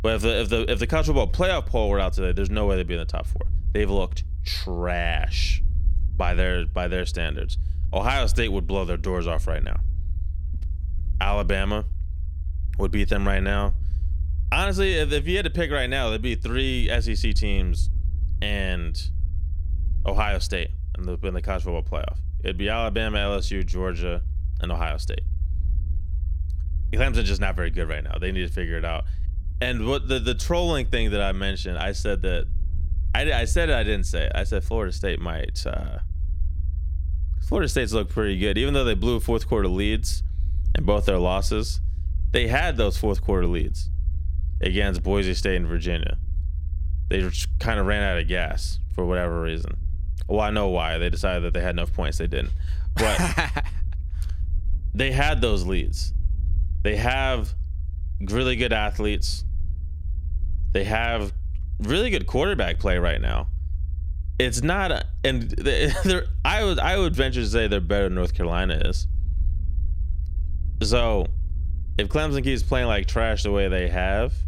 But if the if the if the college football playoff poll were out today, there's no way they'd be in the top four. They've looked trash by their by their standards. Ohio State would blow their doors off right now. Alabama would beat them right now. Honestly, if, if you had to pick right now, there'd be three SEC teams and Ohio State in the in the college playoff. It'd be Alabama, LSU, Georgia, and Ohio State. Clemson's just not very good right now. They need to figure it out. And what the, the trolling thing that I mentioned, I said that, I, I said said I didn't say it. I said Florida State might. Uh, Florida State's looked pretty good, even though they blew fourth quarter leads, in both their losses. They had those fourth quarter leads against Boise State and Virginia. They just kind of ran out of gas for whatever reason well i know why they decided that they had enough points they didn't but they had those leads they have really good athletes they have really good quarterback play right now it's not a, and they're I, would, I would venture to say they're better than north carolina is so if clemson keeps playing like trash the way they have